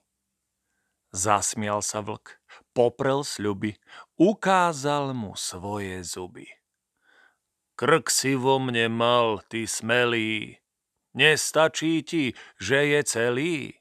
Zasmial sa vlk poprel sľuby, ukázal mu svoje zuby. Krk si vo mne mal, ty smelý, nestačí ti, že je celý.